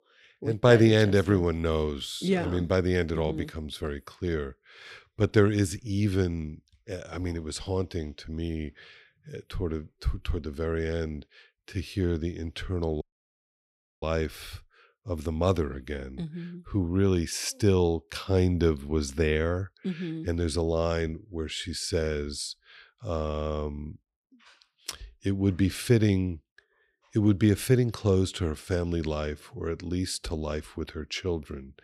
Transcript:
and by the adjustment. end everyone knows yeah i mean by the end it mm-hmm. all becomes very clear but there is even i mean it was haunting to me uh, toward a, t- toward the very end to hear the internal life of the mother again mm-hmm. who really still kind of was there mm-hmm. and there's a line where she says um, it would be fitting it would be a fitting close to her family life or at least to life with her children.